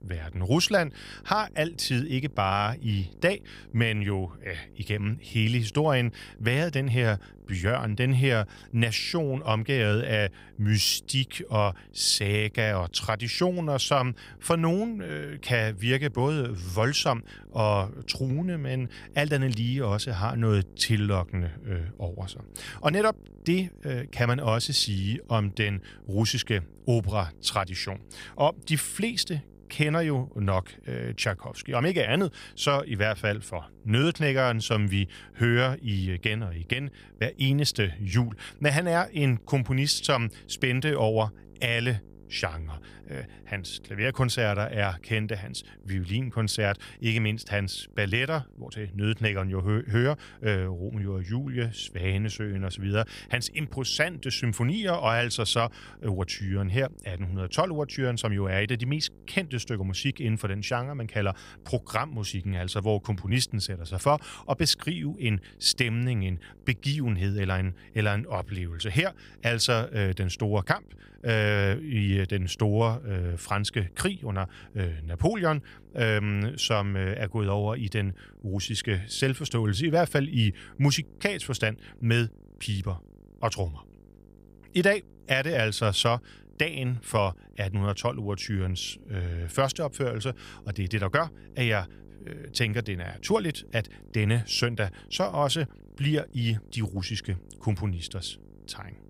verden. Rusland har altid, ikke bare i dag, men jo øh, igennem hele historien, været den her bjørn, den her nation omgavet af mystik og saga og traditioner, som for nogen øh, kan virke både voldsom og truende, men alt andet lige også har noget tillokkende øh, over sig. Og netop det øh, kan man også sige om den russiske operatradition. Og de fleste kender jo nok øh, Tchaikovsky. Om ikke andet, så i hvert fald for nødeklæggeren, som vi hører i igen og igen hver eneste jul. Men han er en komponist, som spændte over alle genre. Hans klaverkoncerter er kendte, hans violinkoncert, ikke mindst hans balletter, hvor til nødknækkeren jo hø- hører, øh, Romeo og Julie, Svanesøen osv., hans imposante symfonier, og altså så ortyren her, 1812 ortyren som jo er et af de mest kendte stykker musik inden for den genre, man kalder programmusikken, altså hvor komponisten sætter sig for at beskrive en stemning, en begivenhed eller en, eller en oplevelse. Her altså øh, den store kamp, Øh, i den store øh, franske krig under øh, Napoleon, øh, som øh, er gået over i den russiske selvforståelse, i hvert fald i musikals forstand med piber og trommer. I dag er det altså så dagen for 1812 øh, første opførelse, og det er det, der gør, at jeg øh, tænker, at det er naturligt, at denne søndag så også bliver i de russiske komponisters tegn. Og